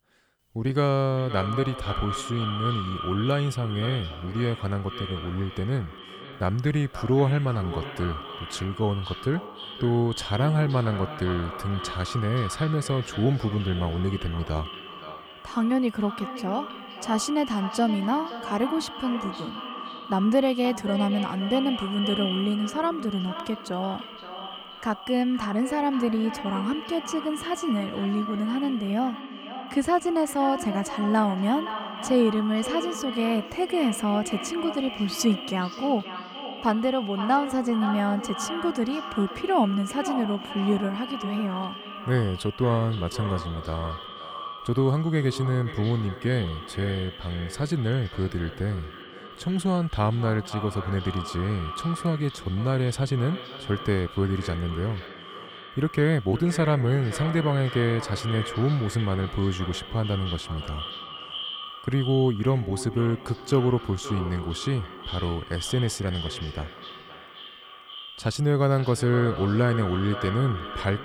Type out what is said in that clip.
우리가 남들이 다볼수 있는 이 온라인상에 우리에 관한 것들을 올릴 때는 남들이 부러워할 만한 것들 또 즐거운 것들 또 자랑할 만한 것들 등 자신의 삶에서 좋은 부분들만 올리게 됩니다. 당연히 그렇겠죠. 자신의 단점이나 가르고 싶은 부분 남들에게 드러나면 안 되는 부분들을 올리는 사람들은 없겠죠. 가끔 다른 사람들이 저랑 함께 찍은 사진을 올리고는 하는데요. 그 사진에서 제가 잘 나오면 제 이름을 사진 속에 태그해서 제 친구들이 볼수 있게 하고 반대로 못 나온 사진이면 제 친구들이 볼 필요 없는 사진으로 분류를 하기도 해요. 네, 저 또한 마찬가지입니다. 저도 한국에 계시는 부모님께 제방 사진을 보여드릴 때 청소한 다음날을 찍어서 보내드리지 청소하기 전날의 사진은 절대 보여드리지 않는데요. 이렇게 모든 사람은 상대방에게 자신의 좋은 모습만을 보여주고 싶어 한다는 것입니다. 그리고 이런 모습을 극적으로 볼수 있는 곳이 바로 sns라는 것입니다 자신에 관한 것을 온라인에 올릴 때는